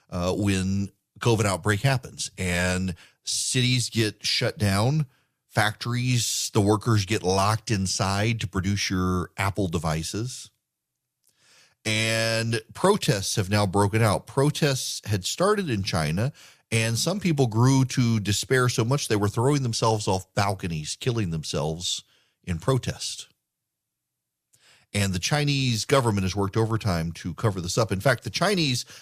uh, when COVID outbreak happens. And Cities get shut down, factories, the workers get locked inside to produce your Apple devices. And protests have now broken out. Protests had started in China, and some people grew to despair so much they were throwing themselves off balconies, killing themselves in protest. And the Chinese government has worked overtime to cover this up. In fact, the Chinese,